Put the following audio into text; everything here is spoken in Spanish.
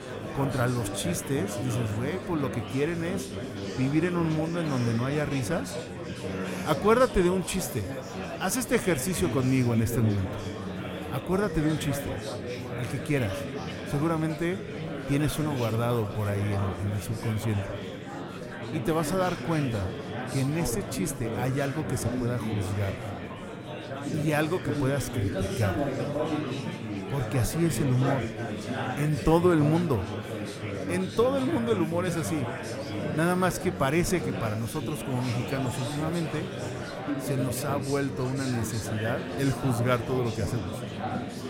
Contra los chistes, dices, güey, pues lo que quieren es vivir en un mundo en donde no haya risas. Acuérdate de un chiste. Haz este ejercicio conmigo en este momento. Acuérdate de un chiste. El que quieras. Seguramente tienes uno guardado por ahí en, en el subconsciente. Y te vas a dar cuenta que en ese chiste hay algo que se pueda juzgar. Y algo que puedas criticar. Porque así es el humor. En todo el mundo. En todo el mundo el humor es así. Nada más que parece que para nosotros como mexicanos últimamente se nos ha vuelto una necesidad el juzgar todo lo que hacemos.